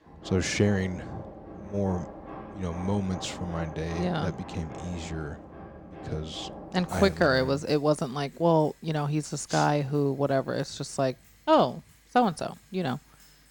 so sharing more you know moments from my day yeah. that became easier because and quicker it was it wasn't like well you know he's this guy who whatever it's just like oh so and so you know